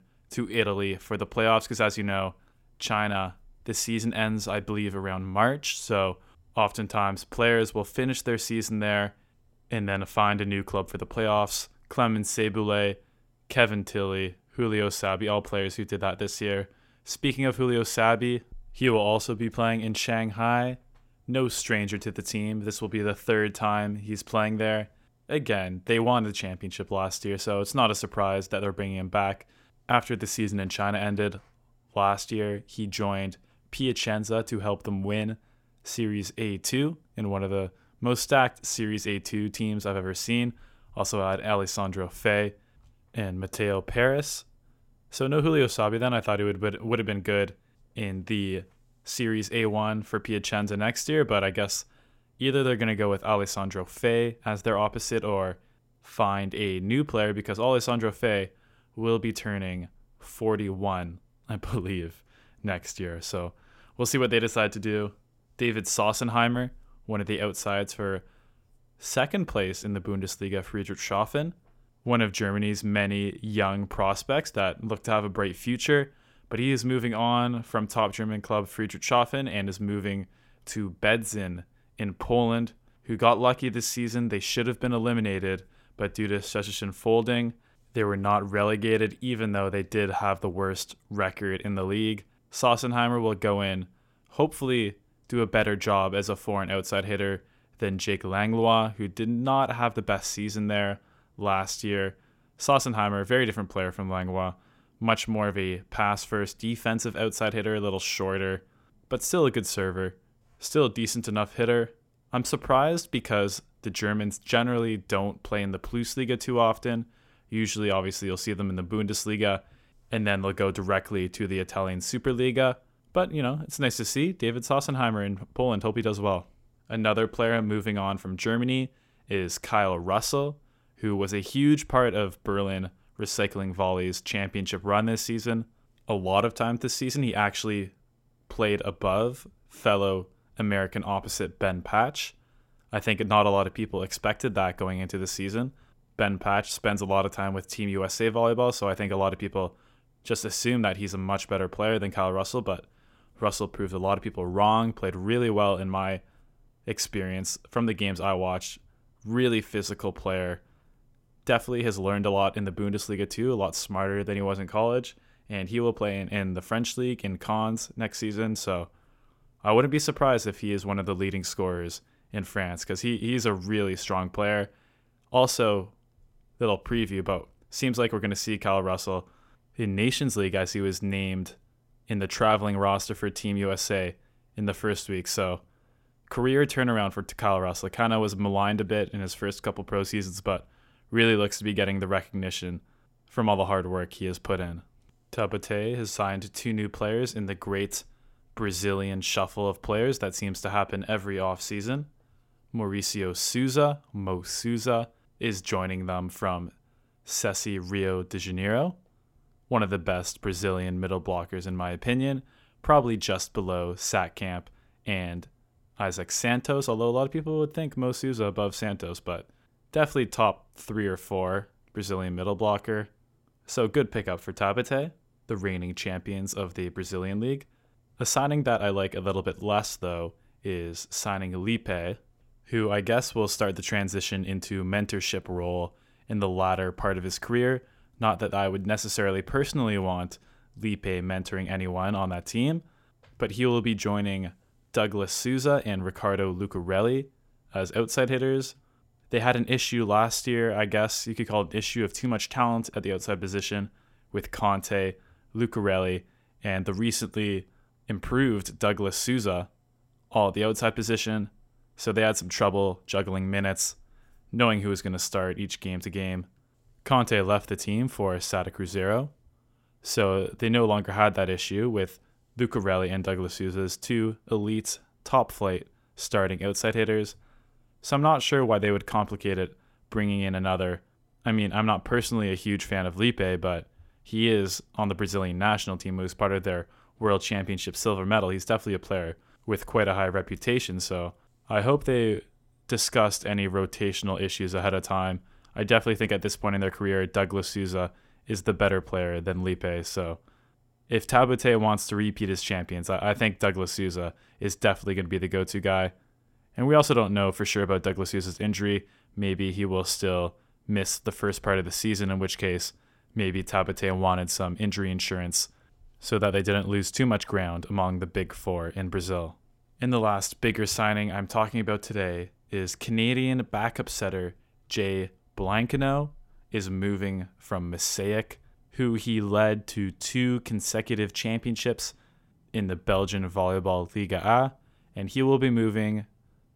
to italy for the playoffs because as you know china the season ends i believe around march so oftentimes players will finish their season there and then find a new club for the playoffs clemence boulay kevin tilley julio sabi all players who did that this year speaking of julio sabi he will also be playing in shanghai no stranger to the team this will be the third time he's playing there Again, they won the championship last year, so it's not a surprise that they're bringing him back. After the season in China ended last year, he joined Piacenza to help them win Series A2 in one of the most stacked Series A2 teams I've ever seen. Also, had Alessandro Fei and Matteo Paris. So, no Julio Sabi then. I thought he would, would, would have been good in the Series A1 for Piacenza next year, but I guess. Either they're gonna go with Alessandro Fey as their opposite or find a new player because Alessandro Fey will be turning 41, I believe, next year. So we'll see what they decide to do. David Sossenheimer, one of the outsides for second place in the Bundesliga, Friedrich Schaffen, one of Germany's many young prospects that look to have a bright future. But he is moving on from top German club Friedrich Schaffen and is moving to Bedzin in Poland, who got lucky this season. They should have been eliminated, but due to such an unfolding, they were not relegated, even though they did have the worst record in the league. Sassenheimer will go in, hopefully do a better job as a foreign outside hitter than Jake Langlois, who did not have the best season there last year. Sassenheimer, a very different player from Langlois, much more of a pass-first defensive outside hitter, a little shorter, but still a good server. Still a decent enough hitter. I'm surprised because the Germans generally don't play in the Plusliga too often. Usually, obviously, you'll see them in the Bundesliga, and then they'll go directly to the Italian Superliga. But, you know, it's nice to see David Sassenheimer in Poland. Hope he does well. Another player moving on from Germany is Kyle Russell, who was a huge part of Berlin Recycling Volley's championship run this season. A lot of times this season, he actually played above fellow American opposite Ben Patch. I think not a lot of people expected that going into the season. Ben Patch spends a lot of time with Team USA volleyball, so I think a lot of people just assume that he's a much better player than Kyle Russell, but Russell proved a lot of people wrong, played really well in my experience from the games I watched. Really physical player. Definitely has learned a lot in the Bundesliga too, a lot smarter than he was in college. And he will play in, in the French league in cons next season, so I wouldn't be surprised if he is one of the leading scorers in France because he, he's a really strong player. Also, little preview, but seems like we're going to see Kyle Russell in Nations League as he was named in the traveling roster for Team USA in the first week. So, career turnaround for Kyle Russell. Kind of was maligned a bit in his first couple of pro seasons, but really looks to be getting the recognition from all the hard work he has put in. Tabate has signed two new players in the Great. Brazilian shuffle of players that seems to happen every offseason. Mauricio Souza, Mo Souza, is joining them from Sessi Rio de Janeiro. One of the best Brazilian middle blockers in my opinion. Probably just below sack Camp and Isaac Santos, although a lot of people would think Mo Souza above Santos, but definitely top three or four Brazilian middle blocker. So good pickup for Tabate, the reigning champions of the Brazilian league the signing that i like a little bit less, though, is signing lipe, who i guess will start the transition into mentorship role in the latter part of his career. not that i would necessarily personally want lipe mentoring anyone on that team, but he will be joining douglas souza and ricardo lucarelli as outside hitters. they had an issue last year, i guess you could call it an issue of too much talent at the outside position with conte, lucarelli, and the recently, Improved Douglas Souza all at the outside position, so they had some trouble juggling minutes, knowing who was going to start each game to game. Conte left the team for Santa Cruzero, so they no longer had that issue with Lucarelli and Douglas Souza's two elite top flight starting outside hitters. So I'm not sure why they would complicate it bringing in another. I mean, I'm not personally a huge fan of Lipe, but he is on the Brazilian national team, who's part of their. World Championship silver medal. He's definitely a player with quite a high reputation. So I hope they discussed any rotational issues ahead of time. I definitely think at this point in their career, Douglas Souza is the better player than Lipe. So if Tabate wants to repeat his champions, I, I think Douglas Souza is definitely going to be the go to guy. And we also don't know for sure about Douglas Souza's injury. Maybe he will still miss the first part of the season, in which case, maybe Tabate wanted some injury insurance so that they didn't lose too much ground among the big four in Brazil. And the last bigger signing I'm talking about today is Canadian backup setter Jay Blankeneau is moving from Mesaic, who he led to two consecutive championships in the Belgian Volleyball Liga A, and he will be moving